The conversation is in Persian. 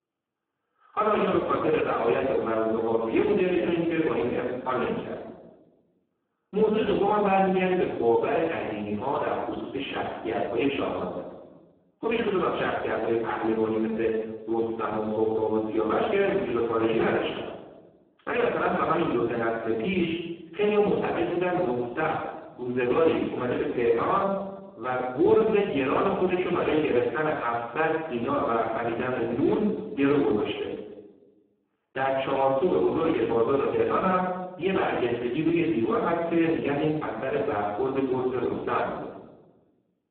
حالا یا به خاطر رعایت وزن و قافیه بوده یا اینکه با این اسم حال نمیکرد. موضوع دوم برمیگرده به باور قدیمی ها در خصوص شخصیت های شاهنامه. خب هیچ از شخصیت های پهلوانی مثل رستم و سهراب و سیاوش که وجود خارجی نداشتن. ولی مثلا تا همین دو سه نسل پیش خیلی معتقد بودن رستم روزگاری اومده به تهران و گرز گران رو برای گرفتن 700 دینار و خریدن نون گرو گذاشته. در چهار سوق بزرگ بازار تهران هم یه برجستگی روی دیوار هست که میگن این اثر برخورد گرز رستم بوده.